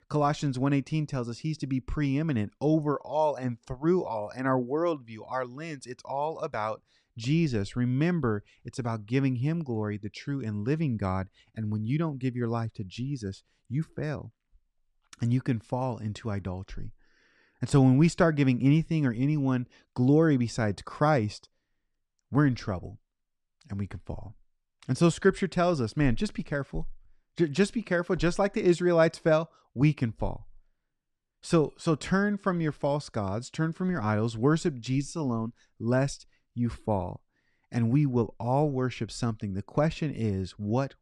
colossians 1.18 tells us he's to be preeminent over all and through all and our worldview our lens it's all about jesus remember it's about giving him glory the true and living god and when you don't give your life to jesus you fail and you can fall into idolatry and so when we start giving anything or anyone glory besides christ we're in trouble and we can fall and so scripture tells us man just be careful just be careful just like the israelites fell we can fall so so turn from your false gods turn from your idols worship jesus alone lest you fall and we will all worship something the question is what